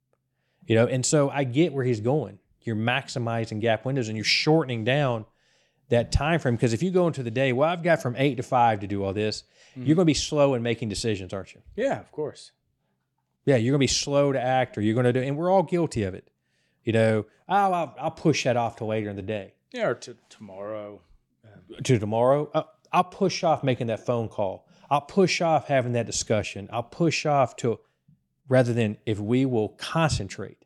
you know? And so I get where he's going. You're maximizing gap windows and you're shortening down that time frame. because if you go into the day, well, I've got from eight to five to do all this. Mm. You're going to be slow in making decisions, aren't you? Yeah, of course. Yeah, you're going to be slow to act or you're going to do, and we're all guilty of it. You know, I'll, I'll, I'll push that off to later in the day. Yeah, or to tomorrow. To tomorrow. I'll, I'll push off making that phone call I'll push off having that discussion. I'll push off to, rather than if we will concentrate,